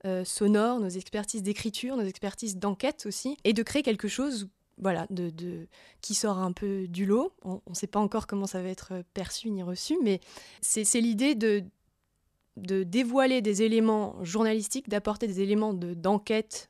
euh, sonores, nos expertises d'écriture, nos expertises d'enquête aussi, et de créer quelque chose, voilà, de, de qui sort un peu du lot. On ne sait pas encore comment ça va être perçu ni reçu, mais c'est, c'est l'idée de, de dévoiler des éléments journalistiques, d'apporter des éléments de, d'enquête